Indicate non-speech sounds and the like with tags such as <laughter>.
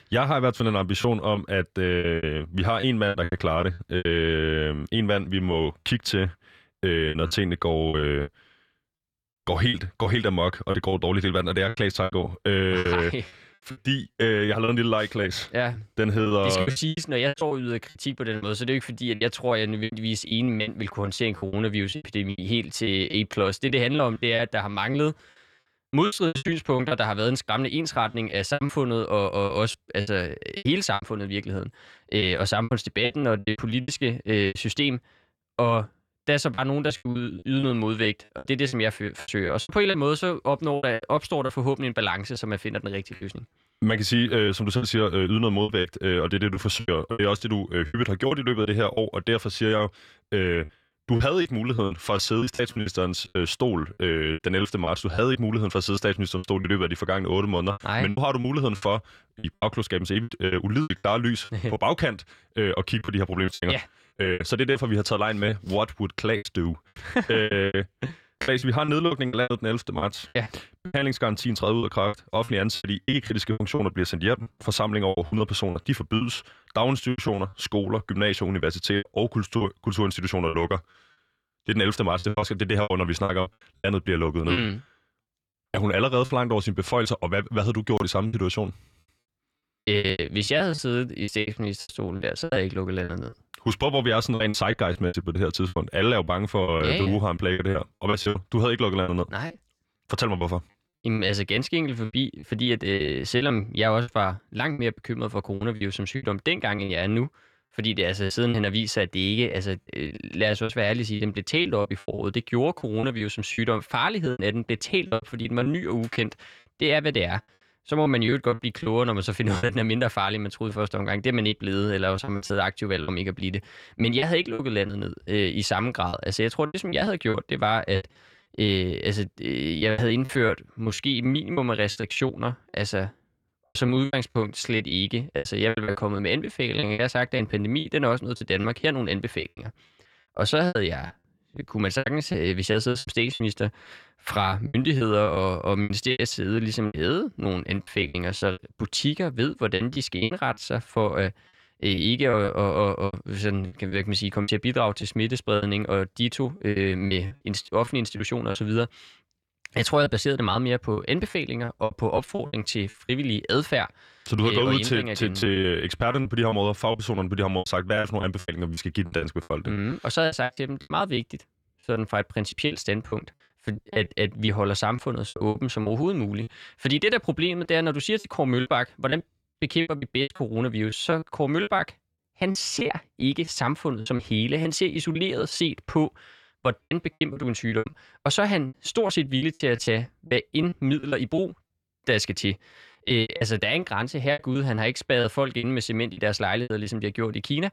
Jeg har i fald en ambition om, at øh, vi har en mand, der kan klare det. Øh, en mand, vi må kigge til, øh, når tingene går. Øh, går helt, går helt amok, og det går dårligt i hele verden, og det er Klaas Tejlgaard. Øh, fordi øh, jeg har lavet en lille leg, like, ja. Den hedder... Det skal jo sige, når jeg står ude af kritik på den her måde, så det er det jo ikke fordi, at jeg tror, at jeg nødvendigvis en mand vil kunne håndtere en coronavirus-epidemi helt til A+. Det, det handler om, det er, at der har manglet modstridende synspunkter, der har været en skræmmende ensretning af samfundet, og, og også altså, hele samfundet i virkeligheden, øh, og samfundsdebatten og det politiske øh, system, og der er så bare nogen, der skal ude, yde noget modvægt, og det er det, som jeg f- forsøger. Og så på en eller anden måde, så opnår der, opstår der forhåbentlig en balance, så man finder den rigtige løsning. Man kan sige, øh, som du selv siger, øh, yde noget modvægt, øh, og det er det, du forsøger, og det er også det, du øh, hyppigt har gjort i løbet af det her år, og derfor siger jeg jo, øh du havde ikke muligheden for at sidde i statsministerens øh, stol øh, den 11. marts. Du havde ikke muligheden for at sidde i statsministerens stol i løbet af de forgangne 8 måneder. Ej. Men nu har du muligheden for, i bagklodskabens evigt, øh, ulideligt klare lys på bagkant og øh, kigge på de her problemstillinger. Yeah. Øh, så det er derfor, vi har taget lejen med, what would class do? <laughs> øh, vi har nedlukning af landet den 11. marts. Ja. Behandlingsgarantien træder ud af kraft. Offentlige ansatte i ikke-kritiske funktioner bliver sendt hjem. Forsamlinger over 100 personer, de forbydes. Daginstitutioner, skoler, gymnasier, universiteter og kultur, kulturinstitutioner lukker. Det er den 11. marts. Det er det her, hvor når vi snakker om, landet bliver lukket ned. Mm. Er hun allerede for over sin beføjelse, og hvad, hvad havde du gjort i samme situation? Øh, hvis jeg havde siddet i statsministerstolen der, så havde jeg ikke lukket landet ned. Husk på, hvor vi er sådan rent sideguise på det her tidspunkt. Alle er jo bange for, ja, ja. at du har en plæk det her. Og hvad siger du? Du havde ikke lukket landet ned? Nej. Fortæl mig, hvorfor? Jamen, altså ganske enkelt forbi, fordi at, øh, selvom jeg også var langt mere bekymret for coronavirus som sygdom dengang, end jeg er nu, fordi det altså sidenhen har vist sig, at det ikke, altså øh, lad os også være ærlige sige, at den blev talt op i foråret. Det gjorde coronavirus som sygdom. Farligheden af den blev talt op, fordi den var ny og ukendt. Det er, hvad det er. Så må man jo godt blive klogere, når man så finder ud af, at den er mindre farlig, end man troede første omgang. Det er man ikke blevet, eller så har man taget aktiv valg om ikke at blive det. Men jeg havde ikke lukket landet ned øh, i samme grad. Altså jeg tror, det som jeg havde gjort, det var, at øh, altså, øh, jeg havde indført måske minimum af restriktioner, altså, og som udgangspunkt slet ikke. Altså jeg ville være kommet med anbefalinger. Jeg har sagt, at en pandemi, den er også noget til Danmark. Her er nogle anbefalinger. Og så havde jeg kunne man sagtens, hvis jeg sad som statsminister fra myndigheder og ministeriets side, lede ligesom nogle anbefalinger, så butikker ved, hvordan de skal indrette sig for ikke at, at, at, at, at, at, at komme til at bidrage til smittespredning og dito med offentlige institutioner osv. Jeg tror, jeg baserede det meget mere på anbefalinger og på opfordring til frivillig adfærd. Så du har gået ud til, din... til, til, eksperterne på de her måder, fagpersonerne på de her måder, og sagt, hvad er det for nogle anbefalinger, vi skal give den danske befolkning? Mm, og så har jeg sagt til dem, det er meget vigtigt, sådan fra et principielt standpunkt, for at, at, vi holder samfundet så åbent som overhovedet muligt. Fordi det der problemet, det er, når du siger til Kåre Mølbak, hvordan bekæmper vi bedst coronavirus, så Kåre Mølbak, han ser ikke samfundet som hele. Han ser isoleret set på, hvordan bekæmper du en sygdom. Og så er han stort set villig til at tage, hvad indmidler midler i brug, der skal til. Øh, altså, der er en grænse. Her Gud, han har ikke spadet folk ind med cement i deres lejligheder, ligesom de har gjort i Kina.